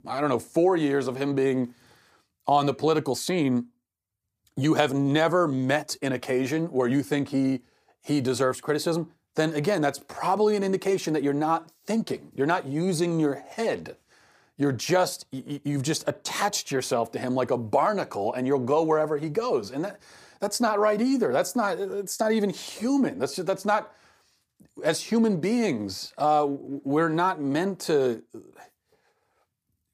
I don't know four years of him being on the political scene, you have never met an occasion where you think he he deserves criticism. Then again, that's probably an indication that you're not thinking, you're not using your head, you're just you've just attached yourself to him like a barnacle, and you'll go wherever he goes. And that that's not right either. That's not it's not even human. That's just, that's not. As human beings, uh, we're not meant